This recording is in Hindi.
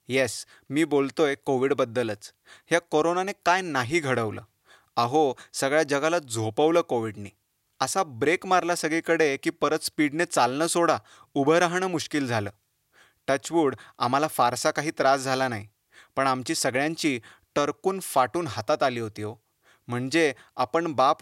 येस yes, मी बोलतोय कोविडबद्दलच ह्या कोरोनाने काय नाही घडवलं अहो सगळ्या जगाला झोपवलं कोविडने असा ब्रेक मारला सगळीकडे की परत स्पीडने चालणं सोडा उभं राहणं मुश्किल झालं टचवूड आम्हाला फारसा काही त्रास झाला नाही पण आमची सगळ्यांची टर्कून फाटून हातात आली होती हो म्हणजे आपण बाप